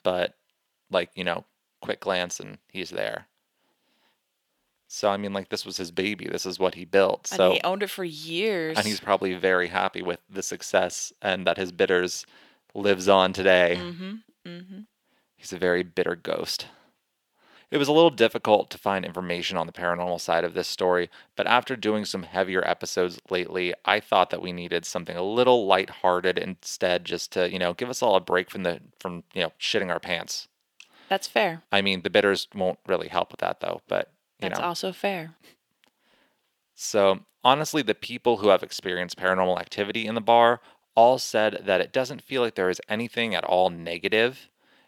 but like you know, quick glance and he's there. So I mean, like this was his baby. This is what he built. And so he owned it for years, and he's probably very happy with the success and that his bitters lives on today. Mm-hmm. Mm-hmm. He's a very bitter ghost. It was a little difficult to find information on the paranormal side of this story, but after doing some heavier episodes lately, I thought that we needed something a little lighthearted instead just to, you know, give us all a break from the from, you know, shitting our pants. That's fair. I mean, the bitters won't really help with that though, but, you That's know. That's also fair. So, honestly, the people who have experienced paranormal activity in the bar all said that it doesn't feel like there is anything at all negative